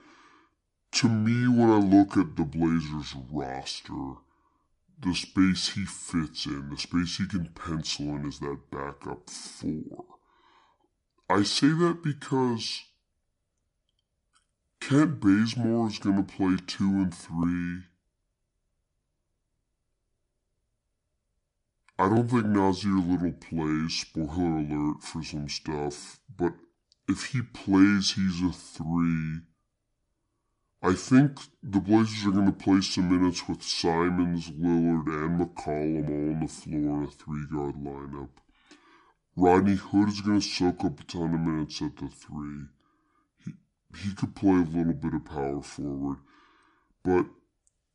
to me, when I look at the Blazers' roster, the space he fits in, the space he can pencil in, is that backup four. I say that because Kent Bazemore is going to play two and three. I don't think Nazir Little plays, spoiler alert for some stuff. But if he plays, he's a three. I think the Blazers are going to play some minutes with Simons, Lillard, and McCollum all on the floor in a three guard lineup. Rodney Hood is going to soak up a ton of minutes at the three. He, he could play a little bit of power forward. But